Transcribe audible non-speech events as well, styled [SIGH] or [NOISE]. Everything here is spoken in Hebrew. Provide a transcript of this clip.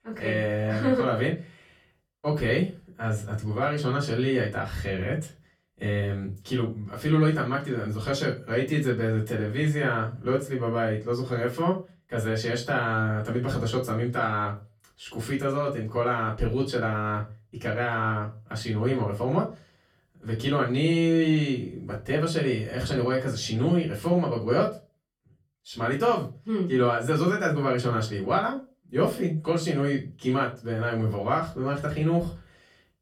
[LAUGHS] להבין. אוקיי, okay, אז התגובה הראשונה שלי הייתה אחרת. Um, כאילו, אפילו לא התעמקתי, אני זוכר שראיתי את זה באיזה טלוויזיה, לא אצלי בבית, לא זוכר איפה, כזה שיש את ה... תמיד בחדשות שמים את השקופית הזאת עם כל הפירוט של העיקרי השינויים או הרפורמות. וכאילו אני, בטבע שלי, איך שאני רואה כזה שינוי, רפורמה, בגרויות, נשמע לי טוב. Hmm. כאילו, זו, זו הייתה התגובה הראשונה שלי, וואלה. יופי כל שינוי כמעט בעיניי הוא מבורך במערכת החינוך.